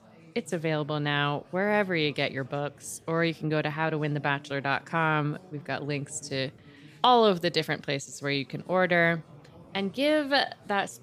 It's available now wherever you get your books, or you can go to howtowinthebachelor.com. We've got links to all of the different places where you can order and give that